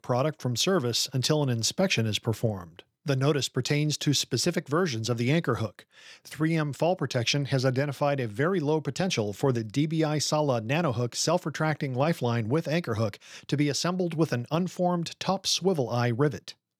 product from service until an inspection is performed. The notice pertains to specific versions of the anchor hook. 3M Fall Protection has identified a very low potential for the DBI Sala Nanohook self retracting lifeline with anchor hook to be assembled with an unformed top swivel eye rivet.